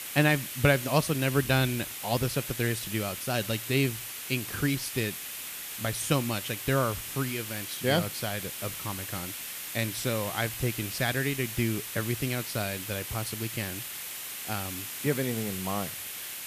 and i've but i've also never done all the stuff that there is to do outside like they've increased it by so much like there are free events to yeah. do outside of comic-con and so i've taken saturday to do everything outside that i possibly can um, do you have anything in mind